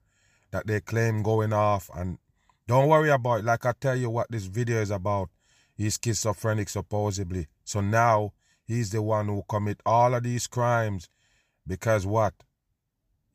That they claim going off and don't worry about it. Like I tell you what this video is about. He's schizophrenic supposedly. So now he's the one who commit all of these crimes. Because what?